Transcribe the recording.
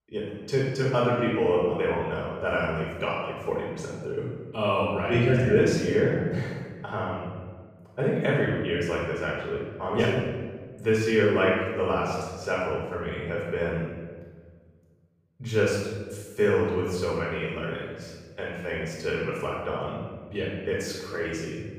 you know to to other people they won't know that i only got like 40% through oh right because yeah. this year um i think every year is like this actually honestly yeah. This year, like the last several for me, have been just filled with so many learnings and things to reflect on. Yeah. It's crazy.